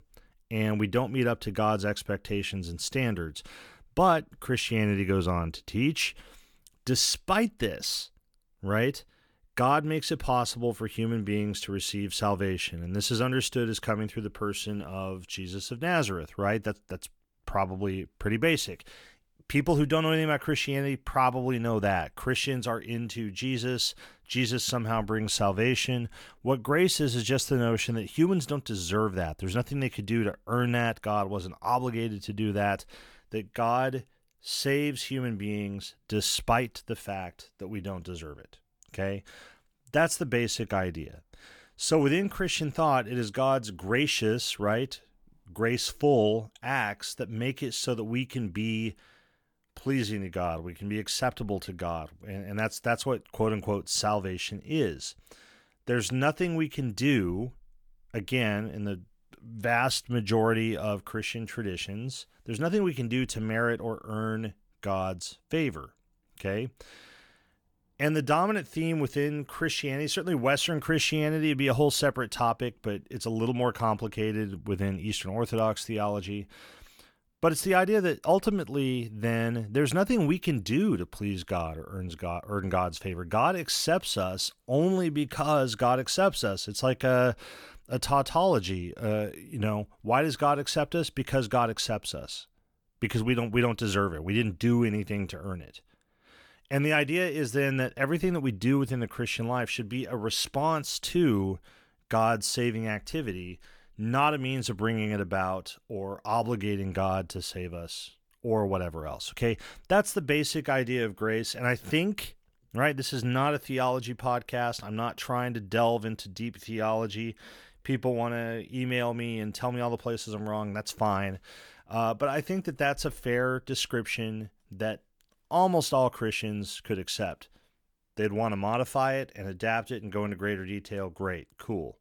and we don't meet up to God's expectations and standards but christianity goes on to teach despite this right god makes it possible for human beings to receive salvation and this is understood as coming through the person of jesus of nazareth right that's that's probably pretty basic People who don't know anything about Christianity probably know that. Christians are into Jesus. Jesus somehow brings salvation. What grace is, is just the notion that humans don't deserve that. There's nothing they could do to earn that. God wasn't obligated to do that. That God saves human beings despite the fact that we don't deserve it. Okay? That's the basic idea. So within Christian thought, it is God's gracious, right? Graceful acts that make it so that we can be. Pleasing to God, we can be acceptable to God. And that's that's what quote unquote salvation is. There's nothing we can do, again, in the vast majority of Christian traditions, there's nothing we can do to merit or earn God's favor. Okay. And the dominant theme within Christianity, certainly Western Christianity, would be a whole separate topic, but it's a little more complicated within Eastern Orthodox theology. But it's the idea that ultimately, then there's nothing we can do to please God or earns God, earn God's favor. God accepts us only because God accepts us. It's like a a tautology. Uh, you know, why does God accept us? Because God accepts us. Because we don't we don't deserve it. We didn't do anything to earn it. And the idea is then that everything that we do within the Christian life should be a response to God's saving activity. Not a means of bringing it about or obligating God to save us or whatever else. Okay, that's the basic idea of grace. And I think, right, this is not a theology podcast. I'm not trying to delve into deep theology. People want to email me and tell me all the places I'm wrong. That's fine. Uh, but I think that that's a fair description that almost all Christians could accept. They'd want to modify it and adapt it and go into greater detail. Great, cool.